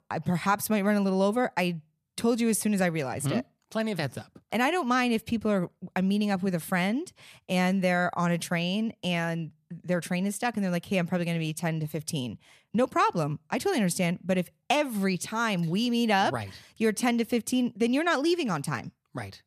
I perhaps might run a little over. I told you as soon as I realized mm-hmm. it. Plenty of heads up. And I don't mind if people are, I'm meeting up with a friend and they're on a train and their train is stuck and they're like, hey, I'm probably gonna be 10 to 15. No problem. I totally understand. But if every time we meet up, right. you're 10 to 15, then you're not leaving on time. Right.